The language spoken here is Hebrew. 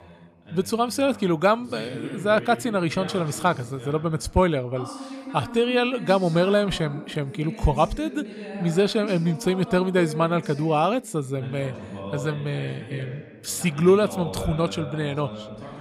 בצורה מסוימת כאילו גם זה הקאצין הראשון של המשחק הזה זה לא באמת ספוילר אבל האטריאל גם אומר להם שהם שהם, שהם כאילו קורפטד מזה שהם נמצאים יותר מדי זמן על כדור הארץ אז הם, אז הם, הם, הם, הם סיגלו לעצמם תכונות של בני אנוש